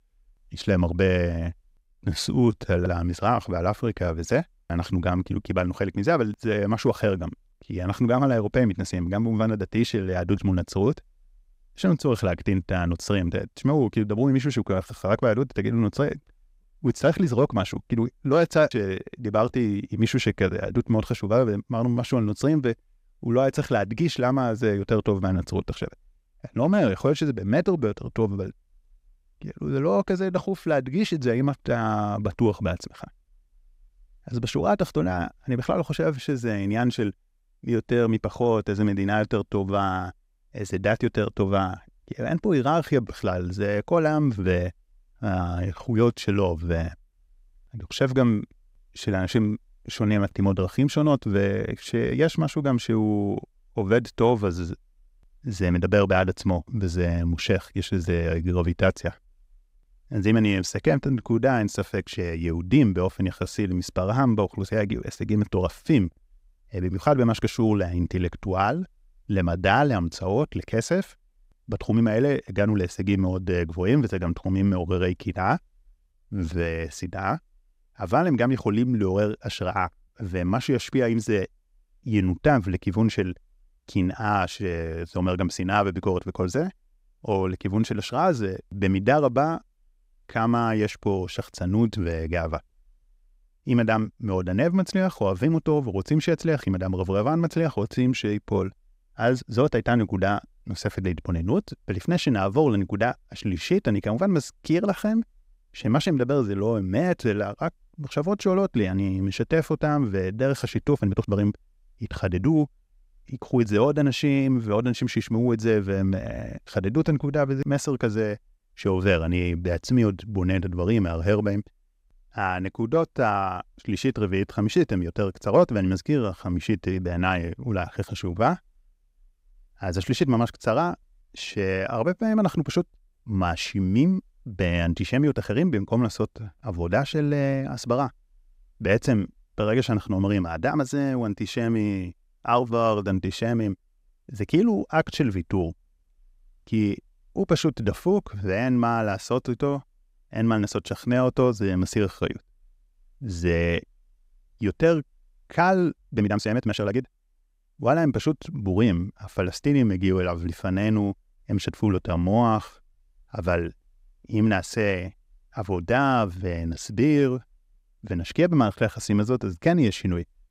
יש להם הרבה נשאות על המזרח ועל אפריקה וזה, אנחנו גם כאילו קיבלנו חלק מזה, אבל זה משהו אחר גם. כי אנחנו גם על האירופאים מתנסים, גם במובן הדתי של יהדות מול נצרות. יש לנו צורך להקטין את הנוצרים. תשמעו, כאילו דברו עם מישהו שהוא ככה חלק ביהדות, תגידו נוצרית. הוא יצטרך לזרוק משהו. כאילו, לא יצא שדיברתי עם מישהו שכזה, היהדות מאוד חשובה, ואמרנו משהו על נוצרים, והוא לא היה צריך להדגיש למה זה יותר טוב מהנצרות עכשיו. אני לא אומר, יכול להיות שזה באמת הרבה יותר טוב, אבל כאילו, זה לא כזה דחוף להדגיש את זה, האם אתה בטוח בעצמך. אז בשורה התחתונה, אני בכלל לא חושב שזה עניין של מי יותר, מי פחות, איזה מדינה יותר טובה, איזה דת יותר טובה. כאילו, אין פה היררכיה בכלל, זה כל עם ו... האיכויות שלו, ואני חושב גם שלאנשים שונים מתאימות דרכים שונות, וכשיש משהו גם שהוא עובד טוב, אז זה מדבר בעד עצמו, וזה מושך, יש לזה גרביטציה. אז אם אני אסכם את הנקודה, אין ספק שיהודים באופן יחסי למספרם באוכלוסייה, הישגים מטורפים, במיוחד במה שקשור לאינטלקטואל, למדע, להמצאות, לכסף. בתחומים האלה הגענו להישגים מאוד גבוהים, וזה גם תחומים מעוררי קנאה וסדאה, אבל הם גם יכולים לעורר השראה. ומה שישפיע, אם זה ינותב לכיוון של קנאה, שזה אומר גם שנאה וביקורת וכל זה, או לכיוון של השראה, זה במידה רבה כמה יש פה שחצנות וגאווה. אם אדם מאוד ענב מצליח, אוהבים אותו ורוצים שיצליח, אם אדם רב ראוון מצליח, רוצים שיפול. אז זאת הייתה נקודה. נוספת להתבוננות, ולפני שנעבור לנקודה השלישית, אני כמובן מזכיר לכם שמה שמדבר זה לא אמת, אלא רק מחשבות שעולות לי, אני משתף אותם, ודרך השיתוף, אני בטוח שדברים יתחדדו, ייקחו את זה עוד אנשים, ועוד אנשים שישמעו את זה, והם חדדו את הנקודה, וזה מסר כזה שעובר, אני בעצמי עוד בונה את הדברים, מהרהר בהם. הנקודות השלישית, רביעית, חמישית הן יותר קצרות, ואני מזכיר, החמישית היא בעיניי אולי הכי חשובה. אז השלישית ממש קצרה, שהרבה פעמים אנחנו פשוט מאשימים באנטישמיות אחרים במקום לעשות עבודה של uh, הסברה. בעצם, ברגע שאנחנו אומרים, האדם הזה הוא אנטישמי, ארווארד אנטישמים, זה כאילו אקט של ויתור. כי הוא פשוט דפוק ואין מה לעשות איתו, אין מה לנסות לשכנע אותו, זה מסיר אחריות. זה יותר קל במידה מסוימת מאשר להגיד, וואלה, הם פשוט בורים. הפלסטינים הגיעו אליו לפנינו, הם שטפו לו את המוח, אבל אם נעשה עבודה ונסביר ונשקיע במערכת היחסים הזאת, אז כן יהיה שינוי.